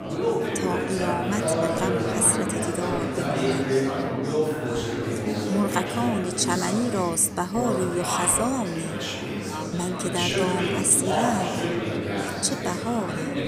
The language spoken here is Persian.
تا قیامت به غم و حسرت دیدار بمانم مرغکان چمنی راست بهاری و خزانی من که در دام اسیرم چه بهارم